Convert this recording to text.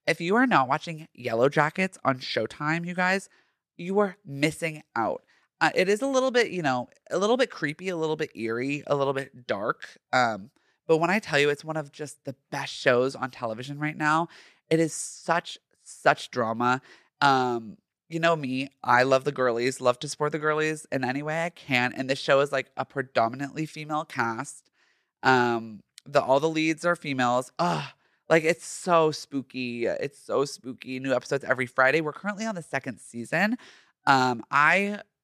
if you are not watching yellow jackets on showtime you guys you are missing out uh, it is a little bit you know a little bit creepy a little bit eerie a little bit dark um, but when i tell you it's one of just the best shows on television right now it is such such drama um, you know me i love the girlies love to support the girlies in any way i can and this show is like a predominantly female cast um the all the leads are females Ugh, like it's so spooky it's so spooky new episodes every friday we're currently on the second season um I